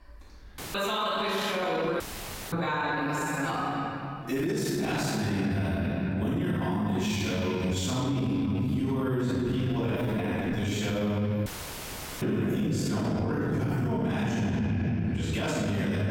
Let's not let this show bring badness up. It is fascinating that. When you're on this show, there's so many viewers and people that connect with the show. Inevitably, when things don't work, you have to imagine I'm just guessing here that